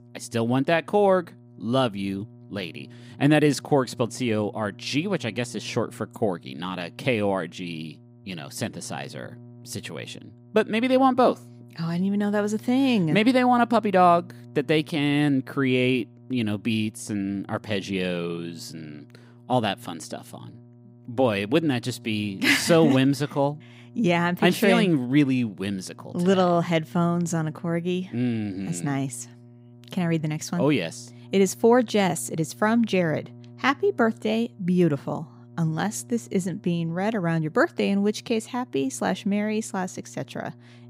I still want that Korg. Love you. Lady, and that is Corg spelled C O R G, which I guess is short for Corgi, not a K O R G, you know, synthesizer situation. But maybe they want both. Oh, I didn't even know that was a thing. Maybe they want a puppy dog that they can create, you know, beats and arpeggios and all that fun stuff on. Boy, wouldn't that just be so whimsical? Yeah, I'm I'm feeling really whimsical. Little headphones on a Mm -hmm. Corgi—that's nice. Can I read the next one? Oh yes. It is for Jess. It is from Jared. Happy birthday, beautiful. Unless this isn't being read around your birthday, in which case happy slash merry slash etc.